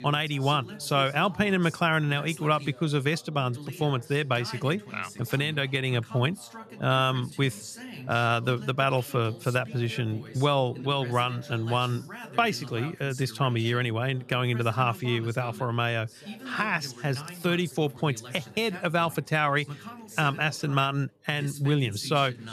on 81. So Alpine and McLaren are now equaled up because of Esteban's performance there, basically, wow. and Fernando getting a point um, with uh, the, the battle for for that position well well run and won, basically, uh, this time of year anyway, and going into the half year with Alfa Romeo. Haas has 34 points ahead of Alfa Tauri, um, Aston Martin, and Williams. So